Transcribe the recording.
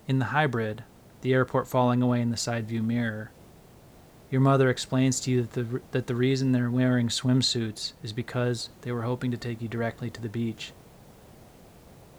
In the hybrid, the airport falling away in the side-view mirror, your mother explains to you that the, that the reason they're wearing swimsuits is because they were hoping to take you directly to the beach.